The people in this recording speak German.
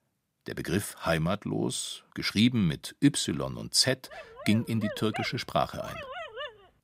Der Begriff Heimatlos, geschrieben mit Y und Z, ging in die türkische Sprache ein.